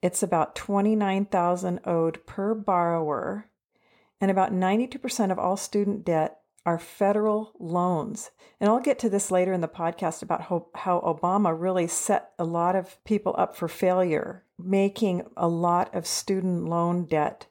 it's about 29,000 owed per borrower and about 92% of all student debt are federal loans and i'll get to this later in the podcast about how obama really set a lot of people up for failure Making a lot of student loan debt